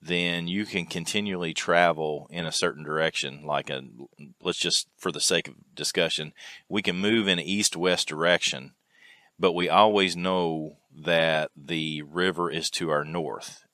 then you can continually travel in a certain direction like a let's just for the sake of discussion, we can move in an east-west direction, but we always know that the river is to our north